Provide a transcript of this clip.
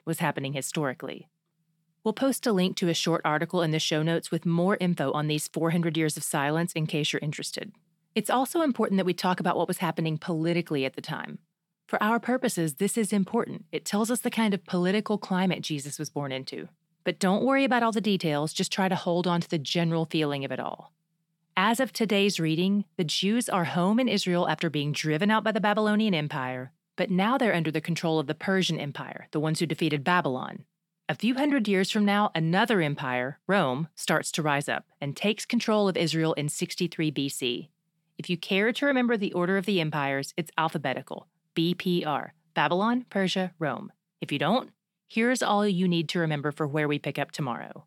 was happening historically. We'll post a link to a short article in the show notes with more info on these 400 years of silence in case you're interested. It's also important that we talk about what was happening politically at the time. For our purposes, this is important. It tells us the kind of political climate Jesus was born into. But don't worry about all the details, just try to hold on to the general feeling of it all. As of today's reading, the Jews are home in Israel after being driven out by the Babylonian Empire, but now they're under the control of the Persian Empire, the ones who defeated Babylon. A few hundred years from now, another empire, Rome, starts to rise up and takes control of Israel in 63 BC. If you care to remember the order of the empires, it's alphabetical BPR Babylon, Persia, Rome. If you don't, Here's all you need to remember for where we pick up tomorrow.